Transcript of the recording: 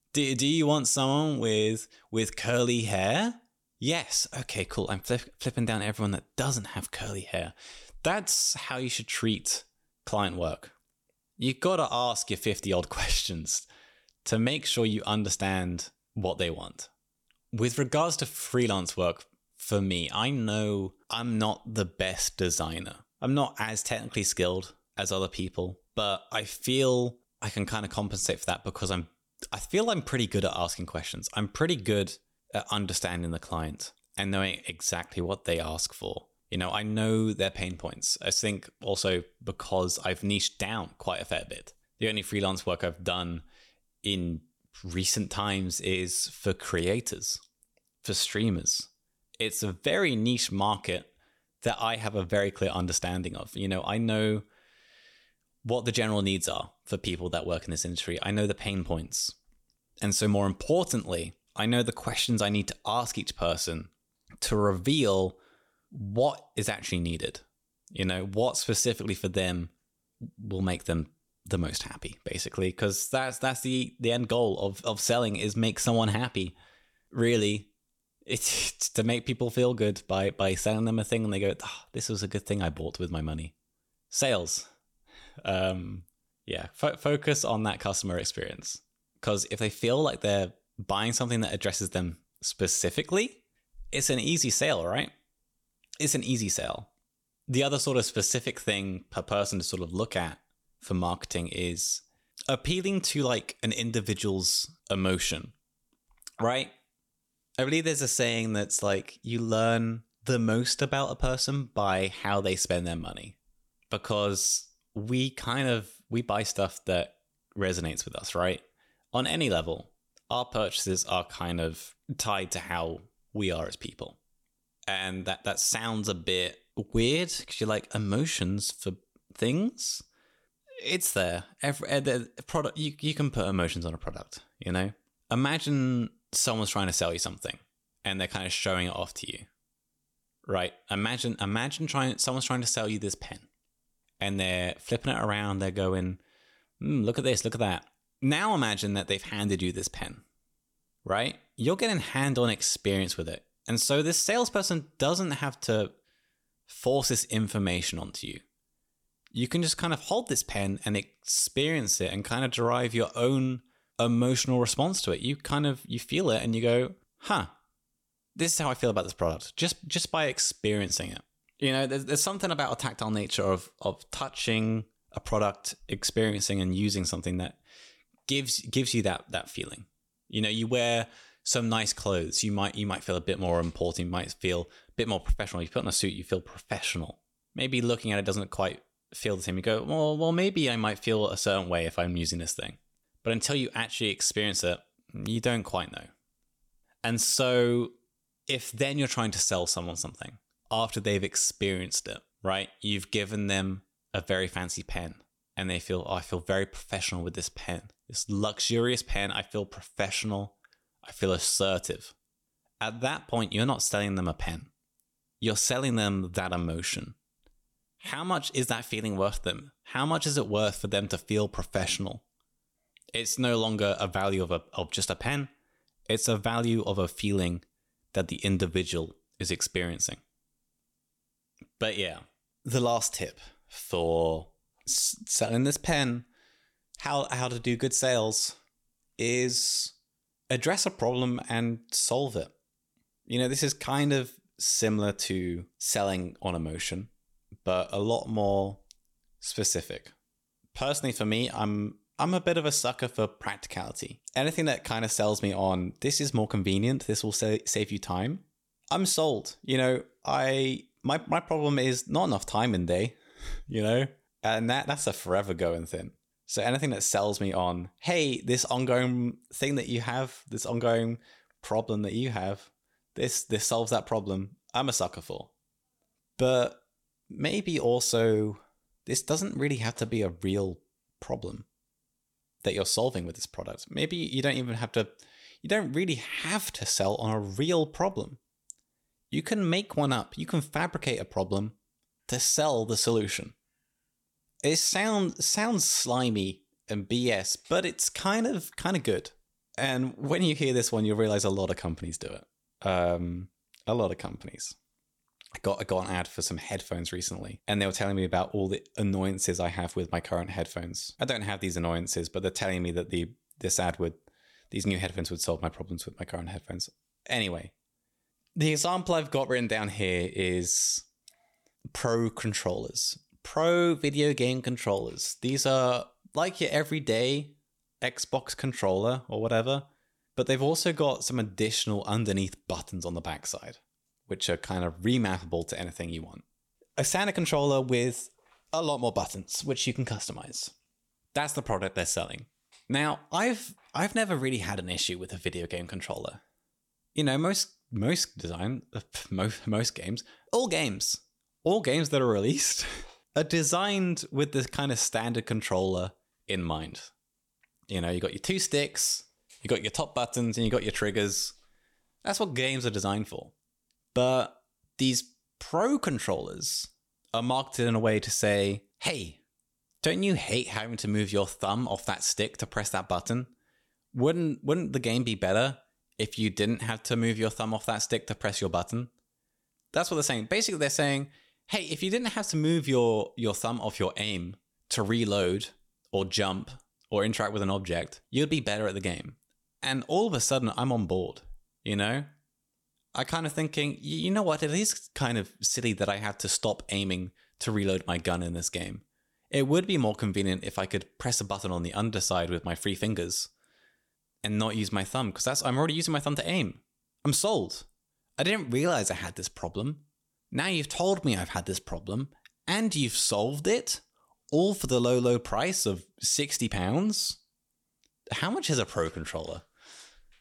do, do you want someone with with curly hair? Yes, okay, cool. I'm flip, flipping down everyone that doesn't have curly hair. That's how you should treat client work. You've got to ask your 50 odd questions. To make sure you understand what they want, with regards to freelance work, for me, I know I'm not the best designer. I'm not as technically skilled as other people, but I feel I can kind of compensate for that because I'm. I feel I'm pretty good at asking questions. I'm pretty good at understanding the client and knowing exactly what they ask for. You know, I know their pain points. I think also because I've niched down quite a fair bit. The only freelance work I've done in recent times is for creators for streamers it's a very niche market that i have a very clear understanding of you know i know what the general needs are for people that work in this industry i know the pain points and so more importantly i know the questions i need to ask each person to reveal what is actually needed you know what specifically for them will make them the most happy, basically, because that's that's the the end goal of of selling is make someone happy. Really, it's to make people feel good by by selling them a thing, and they go, oh, "This was a good thing I bought with my money." Sales, um, yeah, F- focus on that customer experience because if they feel like they're buying something that addresses them specifically, it's an easy sale, right? It's an easy sale. The other sort of specific thing per person to sort of look at for marketing is appealing to like an individual's emotion right i believe there's a saying that's like you learn the most about a person by how they spend their money because we kind of we buy stuff that resonates with us right on any level our purchases are kind of tied to how we are as people and that that sounds a bit weird because you like emotions for things it's there. Every, every product you you can put emotions on a product. You know, imagine someone's trying to sell you something, and they're kind of showing it off to you, right? Imagine, imagine trying. Someone's trying to sell you this pen, and they're flipping it around. They're going, mm, "Look at this. Look at that." Now imagine that they've handed you this pen, right? You're getting hand on experience with it, and so this salesperson doesn't have to force this information onto you. You can just kind of hold this pen and experience it and kind of derive your own emotional response to it. You kind of you feel it and you go, huh. This is how I feel about this product. Just just by experiencing it. You know, there's, there's something about a tactile nature of, of touching a product, experiencing and using something that gives gives you that that feeling. You know, you wear some nice clothes, you might, you might feel a bit more important, you might feel a bit more professional. You put on a suit, you feel professional. Maybe looking at it doesn't quite feel the same. You go, "Well, well, maybe I might feel a certain way if I'm using this thing." But until you actually experience it, you don't quite know. And so if then you're trying to sell someone something after they've experienced it, right? You've given them a very fancy pen and they feel, oh, "I feel very professional with this pen. This luxurious pen, I feel professional. I feel assertive." At that point, you're not selling them a pen. You're selling them that emotion. How much is that feeling worth them? How much is it worth for them to feel professional? It's no longer a value of, a, of just a pen, it's a value of a feeling that the individual is experiencing. But yeah, the last tip for selling this pen, how, how to do good sales is address a problem and solve it. You know, this is kind of similar to selling on emotion but a lot more specific. Personally for me, I'm I'm a bit of a sucker for practicality. Anything that kind of sells me on this is more convenient, this will say, save you time, I'm sold. You know, I my, my problem is not enough time in day, you know? And that that's a forever going thing. So anything that sells me on, hey, this ongoing thing that you have, this ongoing problem that you have, this this solves that problem. I'm a sucker for. But Maybe also this doesn't really have to be a real problem that you're solving with this product. Maybe you don't even have to you don't really have to sell on a real problem. You can make one up, you can fabricate a problem to sell the solution. It sounds sounds slimy and BS, but it's kind of kind of good. And when you hear this one, you'll realize a lot of companies do it. Um a lot of companies. I got, I got an ad for some headphones recently and they were telling me about all the annoyances i have with my current headphones i don't have these annoyances but they're telling me that the this ad would these new headphones would solve my problems with my current headphones anyway the example i've got written down here is pro controllers pro video game controllers these are like your everyday xbox controller or whatever but they've also got some additional underneath buttons on the backside which are kind of remappable to anything you want a standard controller with a lot more buttons which you can customize that's the product they're selling now i've, I've never really had an issue with a video game controller you know most most design most, most games all games all games that are released are designed with this kind of standard controller in mind you know you've got your two sticks you've got your top buttons and you've got your triggers that's what games are designed for but these pro controllers are marketed in a way to say, hey, don't you hate having to move your thumb off that stick to press that button? Wouldn't, wouldn't the game be better if you didn't have to move your thumb off that stick to press your button? That's what they're saying. Basically, they're saying, hey, if you didn't have to move your, your thumb off your aim to reload or jump or interact with an object, you'd be better at the game. And all of a sudden, I'm on board, you know? I kind of thinking, you know what? It is kind of silly that I had to stop aiming to reload my gun in this game. It would be more convenient if I could press a button on the underside with my free fingers, and not use my thumb, because I'm already using my thumb to aim. I'm sold. I didn't realize I had this problem. Now you've told me I've had this problem, and you've solved it, all for the low, low price of sixty pounds. How much is a pro controller?